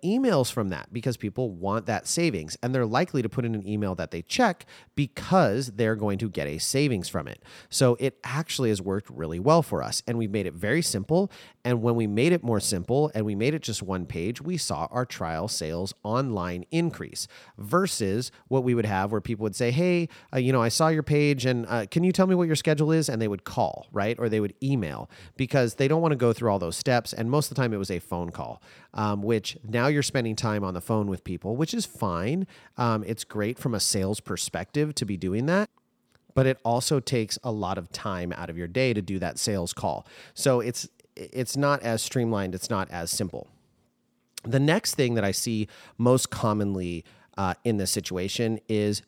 emails from that because people want that savings and they're likely to put in an email that they check because they're going to get a savings from it. So it actually has worked really well for us. And we've made it very simple. And when we made it more simple and we made it just one page, we saw our trial sales online increase versus what we would have where people would say, Hey, uh, you know, I saw your page and uh, can you tell me what your schedule is? And they would call, right? Or they would email because they don't want to go through all those steps. And most of the time, it was a phone call um, which now you're spending time on the phone with people which is fine um, it's great from a sales perspective to be doing that but it also takes a lot of time out of your day to do that sales call so it's it's not as streamlined it's not as simple the next thing that i see most commonly uh, in this situation is